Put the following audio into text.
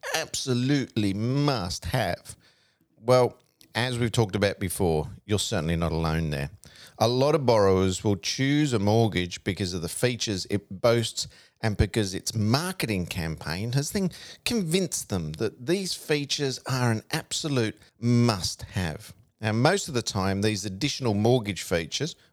absolutely must have? Well, as we've talked about before, you're certainly not alone there. A lot of borrowers will choose a mortgage because of the features it boasts. And because its marketing campaign has then convinced them that these features are an absolute must have. Now, most of the time, these additional mortgage features